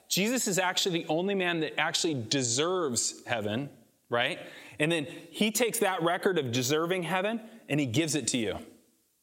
Jesus is actually the only man that actually deserves heaven, right? And then he takes that record of deserving heaven and he gives it to you.